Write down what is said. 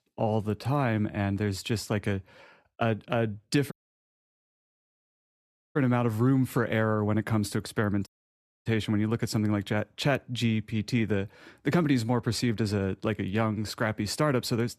all the time. And there's just like a a, a different amount of room for error when it comes to experimentation. When you look at something like Chat, Chat GPT, the the company is more perceived as a like a young, scrappy startup. So there's